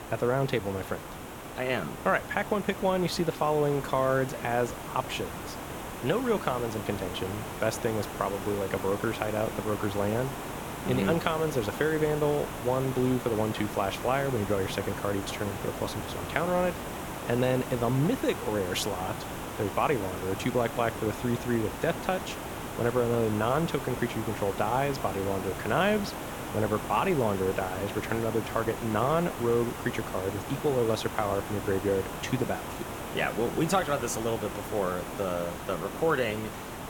at the round table my friend i am all right pack one pick one you see the following cards as options no real commons in contention. Best thing is probably like a broker's hideout, the broker's land. In mm-hmm. the uncommons, there's a fairy vandal, one blue for the one, two flash flyer. When you draw your second card each turn, put a plus and plus one counter on it. And then in the mythic rare slot, there's body launderer, two black, black for the three, three with death touch. Whenever another non-token creature you control dies, body launder connives. Whenever Body Launderer dies, return another target non rogue creature card with equal or lesser power from your graveyard to the battlefield. Yeah, well, we talked about this a little bit before the the recording.